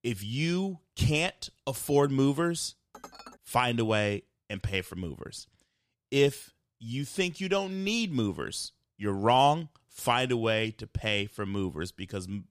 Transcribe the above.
if you can't afford movers, find a way and pay for movers. If you think you don't need movers, you're wrong. Find a way to pay for movers because